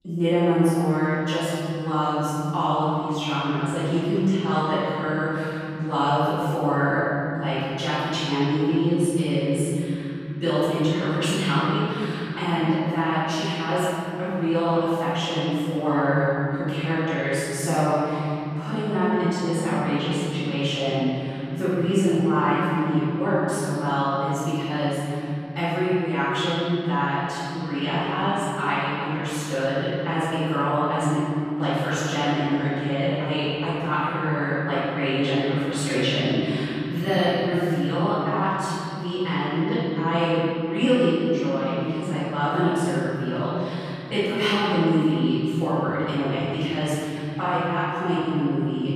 Nita Menzor just loves all of these genres. Like you can tell that her love for like Jackie Chan movies is built into her personality and that she has a real affection for her characters so putting them into this outrageous situation the reason why for me it worked so well is because every reaction that Ria has I understood as a girl as an like first gen immigrant kid i i got her like rage and her frustration the reveal at the end i really enjoyed because i love an absurd reveal it propelled the movie forward in a way because by that point in the movie